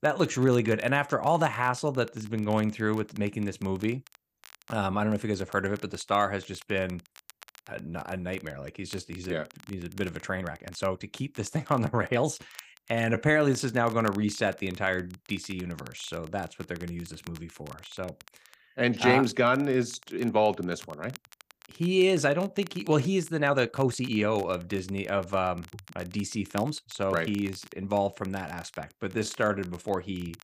That looks really good. And after all the hassle that has been going through with making this movie, um, I don't know if you guys have heard of it, but the star has just been a, a nightmare. Like he's just he's a yeah. he's a bit of a train wreck. And so to keep this thing on the rails, and apparently this is now going to reset the entire DC universe. So that's what they're going to use this movie for. So, and James uh, Gunn is involved in this one, right? He is. I don't think he well, he is the now the co CEO of Disney of um uh, DC Films, so right. he's involved from that aspect. But this started before he